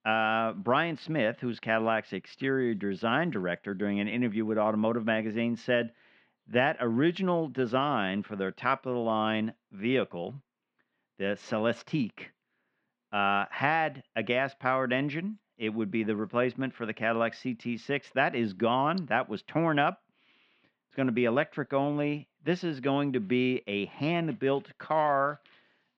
uh, brian smith who's cadillac's exterior design director during an interview with automotive magazine said that original design for their top of the line vehicle the celestique uh, had a gas-powered engine it would be the replacement for the cadillac ct6 that is gone that was torn up it's going to be electric only this is going to be a hand-built car